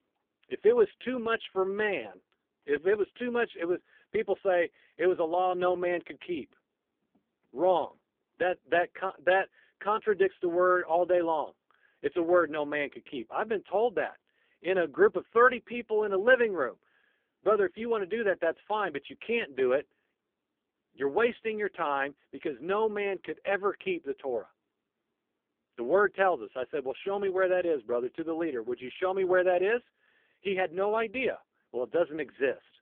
If it was too much for man, if it was too much, it was people say it was a law no man could keep. Wrong. that that that contradicts the word all day long. It's a word no man could keep. I've been told that in a group of 30 people in a living room, brother, if you want to do that, that's fine, but you can't do it. You're wasting your time because no man could ever keep the Torah. The word tells us, I said, "Well, show me where that is, brother to the leader. Would you show me where that is?" He had no idea. Well, it doesn't exist.